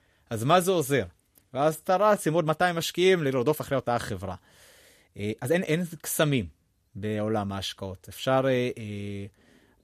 אז מה זה עוזר? ואז אתה רץ עם עוד 200 משקיעים לרדוף אחרי אותה חברה. אז אין, אין קסמים בעולם ההשקעות. אפשר, אה, אה,